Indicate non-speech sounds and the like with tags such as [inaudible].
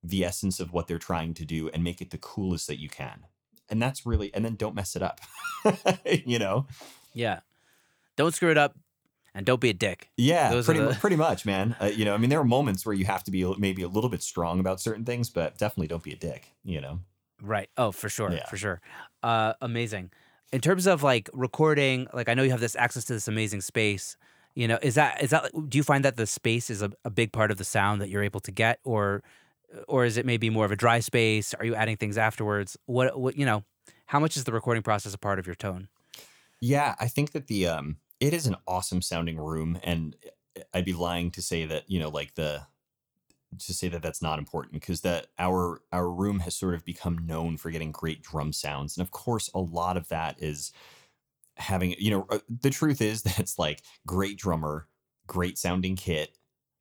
the essence of what they're trying to do and make it the coolest that you can. And that's really and then don't mess it up. [laughs] you know? Yeah, don't screw it up and don't be a dick yeah pretty, the, [laughs] pretty much man uh, you know i mean there are moments where you have to be maybe a little bit strong about certain things but definitely don't be a dick you know right oh for sure yeah. for sure uh amazing in terms of like recording like i know you have this access to this amazing space you know is that is that do you find that the space is a, a big part of the sound that you're able to get or or is it maybe more of a dry space are you adding things afterwards what what you know how much is the recording process a part of your tone yeah i think that the um it is an awesome sounding room and i'd be lying to say that you know like the to say that that's not important because that our our room has sort of become known for getting great drum sounds and of course a lot of that is having you know the truth is that it's like great drummer great sounding kit